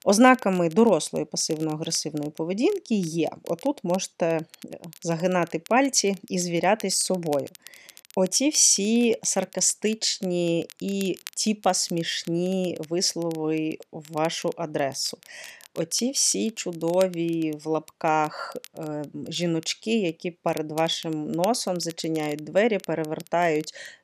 ознаками дорослої пасивно-агресивної поведінки є: отут можете загинати пальці і звірятись з собою. Оці всі саркастичні і тіпа смішні вислови в вашу адресу. Оці всі чудові в лапках е-м, жіночки, які перед вашим носом зачиняють двері, перевертають